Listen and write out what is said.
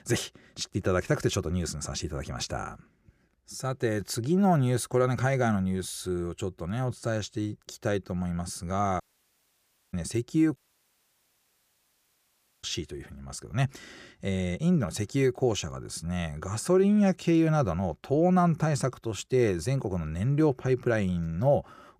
ぜひ知っていただきたくてちょっとニュースにさせていただきましたさて次のニュースこれはね海外のニュースをちょっとねお伝えしていきたいと思いますがね石油IOC というふうに言いますけどね、えー、インドの石油公社がですねガソリンや軽油などの盗難対策として全国の燃料パイプラインの